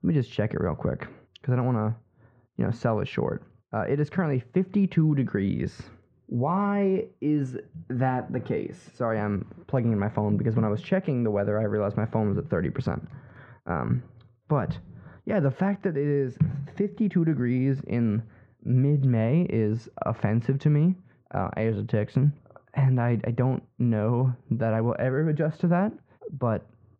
me just check it real quick because I don't want to, you know, sell it short. Uh, it is currently fifty-two degrees. Why is that the case? Sorry, I'm plugging in my phone because when I was checking the weather, I realized my phone was at thirty percent. Um, but yeah, the fact that it is fifty-two degrees in mid-May is offensive to me as uh, a Texan. And I, I don't know that I will ever adjust to that, but